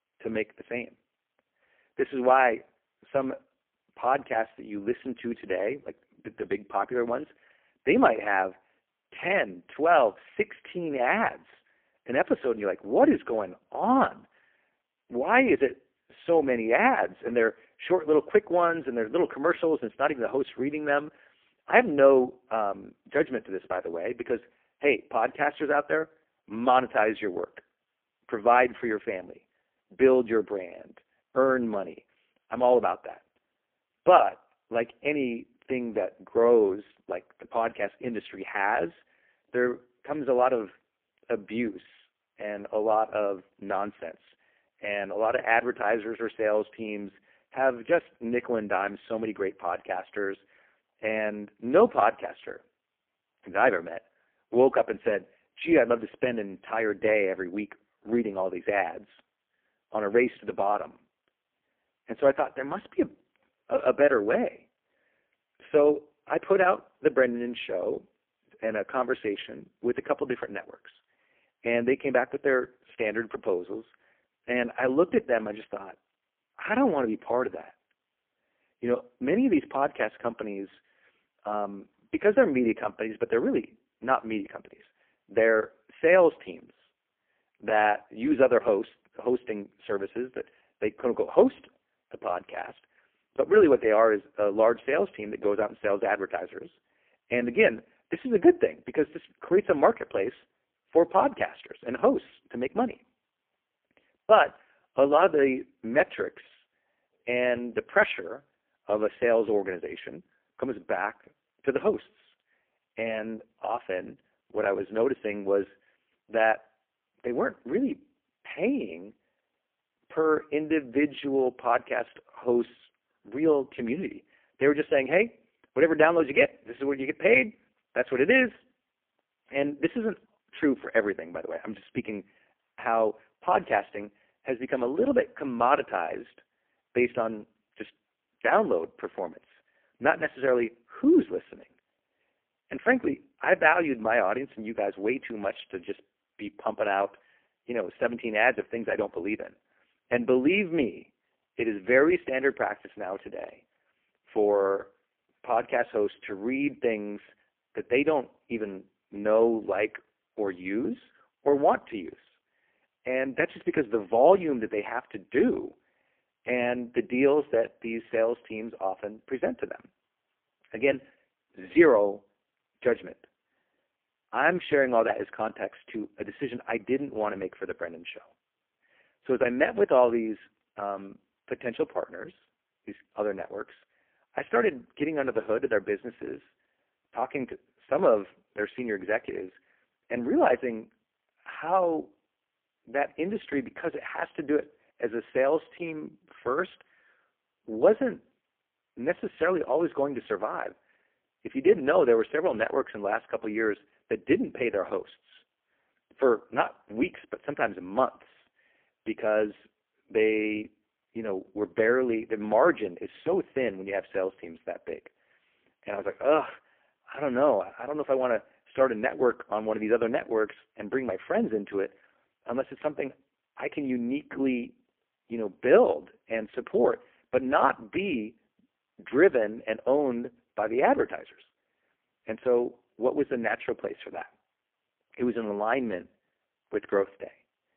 to make the same this is why some podcasts that you listen to today like the big popular ones they might have 10 12 16 ads an episode and you're like what is going on why is it so many ads and they're short little quick ones and they're little commercials and it's not even the host reading them i have no um, judgment to this by the way because hey podcasters out there monetize your work provide for your family build your brand earn money i'm all about that but like any Thing that grows like the podcast industry has, there comes a lot of abuse and a lot of nonsense. And a lot of advertisers or sales teams have just nickel and dime so many great podcasters. And no podcaster that I've ever met woke up and said, gee, I'd love to spend an entire day every week reading all these ads on a race to the bottom. And so I thought, there must be a, a, a better way. So, I put out the Brendan and show and a conversation with a couple different networks. And they came back with their standard proposals. And I looked at them. I just thought, I don't want to be part of that. You know, many of these podcast companies, um, because they're media companies, but they're really not media companies, they're sales teams that use other hosts, hosting services that they quote unquote host the podcast but really what they are is a large sales team that goes out and sells advertisers. and again, this is a good thing because this creates a marketplace for podcasters and hosts to make money. but a lot of the metrics and the pressure of a sales organization comes back to the hosts. and often what i was noticing was that they weren't really paying per individual podcast hosts. Real community. They were just saying, hey, whatever downloads you get, this is what you get paid. That's what it is. And this isn't true for everything, by the way. I'm just speaking how podcasting has become a little bit commoditized based on just download performance, not necessarily who's listening. And frankly, I valued my audience and you guys way too much to just be pumping out, you know, 17 ads of things I don't believe in. And believe me, it is very standard practice now today for podcast hosts to read things that they don't even know, like, or use or want to use. And that's just because the volume that they have to do and the deals that these sales teams often present to them. Again, zero judgment. I'm sharing all that as context to a decision I didn't want to make for the Brendan show. So as I met with all these, um, potential partners these other networks i started getting under the hood of their businesses talking to some of their senior executives and realizing how that industry because it has to do it as a sales team first wasn't necessarily always going to survive if you didn't know there were several networks in the last couple of years that didn't pay their hosts for not weeks but sometimes months because they you know, we're barely the margin is so thin when you have sales teams that big. And I was like, oh, I don't know. I don't know if I want to start a network on one of these other networks and bring my friends into it unless it's something I can uniquely, you know, build and support, but not be driven and owned by the advertisers. And so what was the natural place for that? It was in alignment with Growth Day.